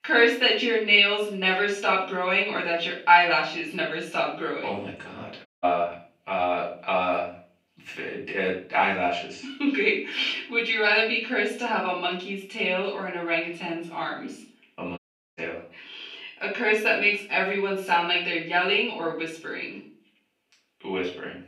curse that your nails never stop growing or that your eyelashes never stop growing oh my god uh uh uh f- f- f- eyelashes okay would you rather be cursed to have a monkey's tail or an orangutan's arms a monkey's tail. A curse that makes everyone sound like they're yelling or whispering. Whispering.